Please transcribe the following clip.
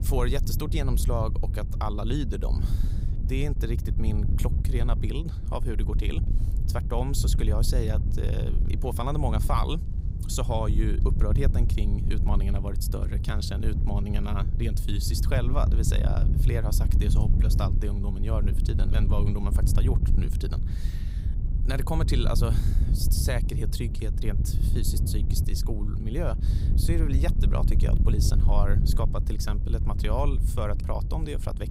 får jättestort genomslag och att alla lyder dem. Det är inte riktigt min klockrena bild av hur det går till. Tvärtom så skulle jag säga att i påfallande många fall så har ju upprördheten kring utmaningarna varit större kanske än utmaningarna rent fysiskt själva. Det vill säga fler har sagt det så hopplöst allt det ungdomen gör nu för tiden än vad ungdomen faktiskt har gjort nu för tiden. När det kommer till alltså, säkerhet, trygghet, rent fysiskt psykiskt i skolmiljö så är det väl jättebra, tycker jag, att polisen har skapat till exempel ett material för att prata om det och för att